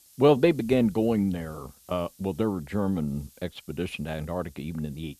well they began going there uh, well there were german expeditions to antarctica even in the